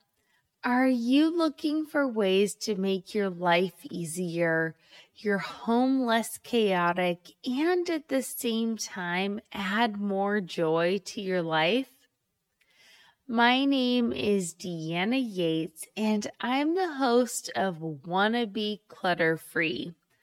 Are you looking for ways to make your life easier, your home less chaotic, and at the same time, add more joy to your life? My name is Deanna Yates, and I'm the host of Wanna Be Clutter Free,